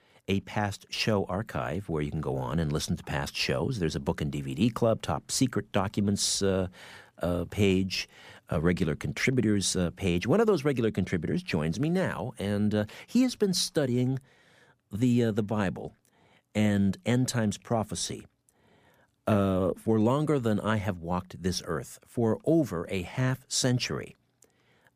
a past show archive where you can go on and listen to past shows. There's a book and DVD club, top secret documents uh, uh, page, a regular contributors uh, page. One of those regular contributors joins me now, and uh, he has been studying the uh, the Bible and end times prophecy uh, for longer than I have walked this earth for over a half century